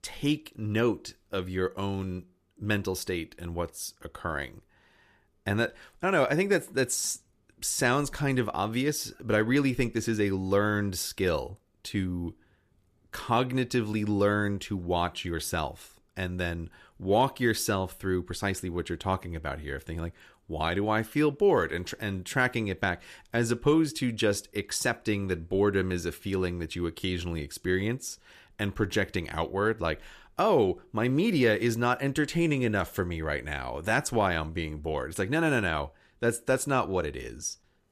take note of your own mental state and what's occurring and that i don't know i think that that's, sounds kind of obvious but i really think this is a learned skill to cognitively learn to watch yourself and then Walk yourself through precisely what you're talking about here. Of thinking like, why do I feel bored? And, tr- and tracking it back as opposed to just accepting that boredom is a feeling that you occasionally experience and projecting outward, like, oh, my media is not entertaining enough for me right now. That's why I'm being bored. It's like, no, no, no, no. That's that's not what it is.